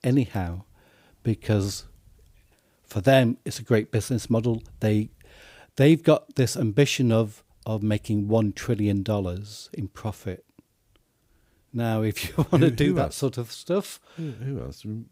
anyhow, because for them it's a great business model. They, they've got this ambition of, of making $1 trillion in profit. Now, if you want to who, who do that else? sort of stuff, who, who else?